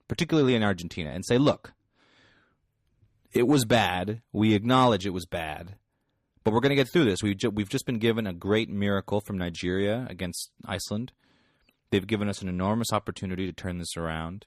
particularly in argentina, and say, look, it was bad. we acknowledge it was bad. but we're going to get through this. We've, ju- we've just been given a great miracle from nigeria against iceland. They've given us an enormous opportunity to turn this around.